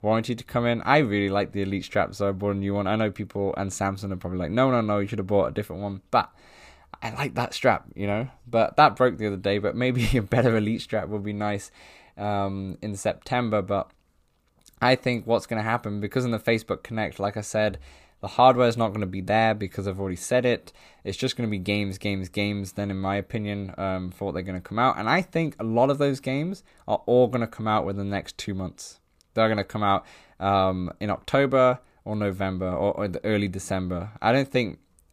warranty to come in. I really like the Elite strap, so I bought a new one. I know people and Samson are probably like, No, no, no, you should have bought a different one, but I like that strap, you know. But that broke the other day, but maybe a better Elite strap will be nice um, in September. But I think what's going to happen because in the Facebook Connect, like I said, the hardware is not going to be there because I've already said it it's just going to be games games games then in my opinion um, for what they're going to come out and i think a lot of those games are all going to come out within the next two months they're going to come out um, in october or november or, or the early december i don't think